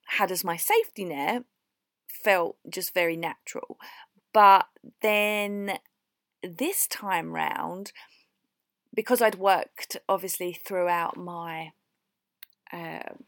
had as my safety net felt just very natural. But then this time round, because I'd worked obviously throughout my, uh,